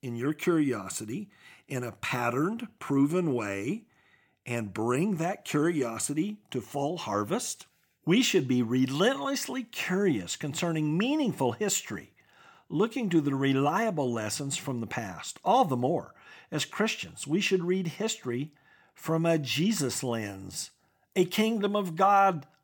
in your curiosity in a patterned, proven way and bring that curiosity to full harvest? We should be relentlessly curious concerning meaningful history, looking to the reliable lessons from the past. All the more, as Christians, we should read history. From a Jesus lens, a kingdom of God